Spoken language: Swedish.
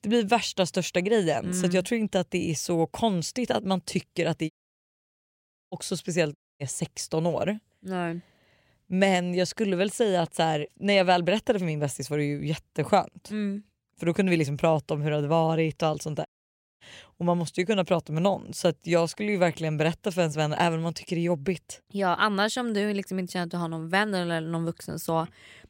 det blir värsta största grejen mm. så att jag tror inte att det är så konstigt att man tycker att det är också speciellt när är 16 år. Nej. Men jag skulle väl säga att så här, när jag väl berättade för min bästis var det ju jätteskönt. Mm för då kunde vi liksom prata om hur det hade varit och allt sånt där. Och Man måste ju kunna prata med någon. så att jag skulle ju verkligen berätta för ens vänner även om man tycker det är jobbigt. Ja, annars om du liksom inte känner att du har vänner vän eller någon vuxen så